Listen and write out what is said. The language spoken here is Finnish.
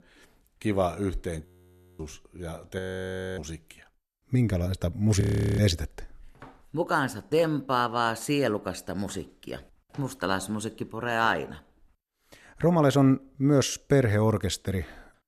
kiva yhteenkuuluvaisuus ja tehdä musiikkia minkälaista musiikkia te esitätte? Mukaansa tempaavaa, sielukasta musiikkia. Mustalaismusiikki puree aina. Romales on myös perheorkesteri.